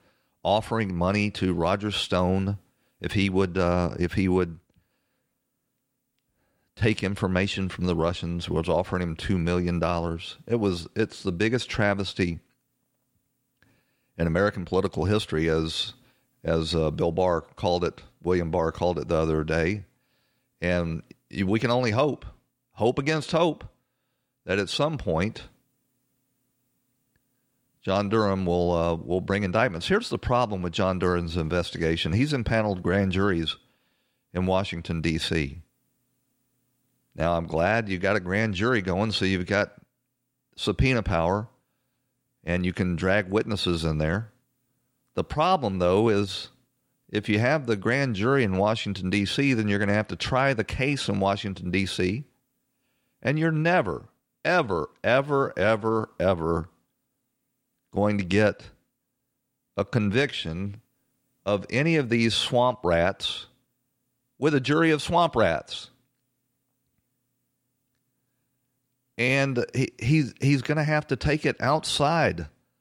offering money to Roger Stone if he would uh, if he would Take information from the Russians who was offering him two million dollars. It was it's the biggest travesty in American political history, as as uh, Bill Barr called it. William Barr called it the other day, and we can only hope, hope against hope, that at some point John Durham will uh, will bring indictments. Here's the problem with John Durham's investigation: he's impaneled in grand juries in Washington D.C. Now, I'm glad you got a grand jury going so you've got subpoena power and you can drag witnesses in there. The problem, though, is if you have the grand jury in Washington, D.C., then you're going to have to try the case in Washington, D.C. And you're never, ever, ever, ever, ever going to get a conviction of any of these swamp rats with a jury of swamp rats. And he, he's he's going to have to take it outside